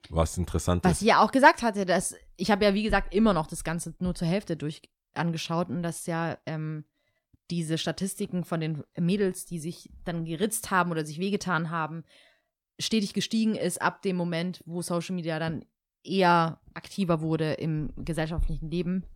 Was interessant ist. Was ich ist, ja auch gesagt hatte, dass ich habe ja wie gesagt immer noch das Ganze nur zur Hälfte durchgeführt angeschauten, dass ja ähm, diese Statistiken von den Mädels, die sich dann geritzt haben oder sich wehgetan haben, stetig gestiegen ist ab dem Moment, wo Social Media dann eher aktiver wurde im gesellschaftlichen Leben